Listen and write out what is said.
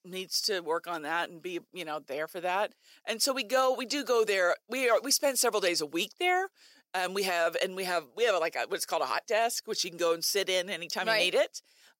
needs to work on that and be you know there for that and so we go we do go there we are, we spend several days a week there and um, we have and we have we have like a, what's called a hot desk which you can go and sit in anytime right. you need it